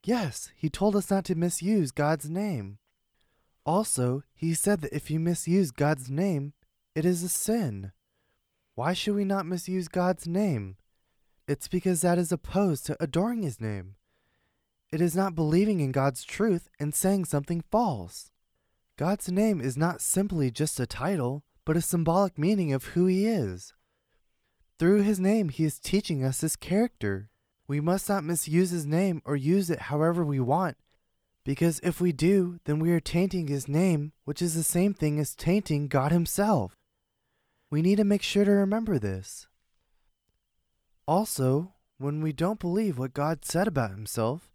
Yes, he told us not to misuse God's name. Also, he said that if you misuse God's name, it is a sin. Why should we not misuse God's name? It's because that is opposed to adoring his name. It is not believing in God's truth and saying something false. God's name is not simply just a title. But a symbolic meaning of who he is. Through his name, he is teaching us his character. We must not misuse his name or use it however we want, because if we do, then we are tainting his name, which is the same thing as tainting God himself. We need to make sure to remember this. Also, when we don't believe what God said about himself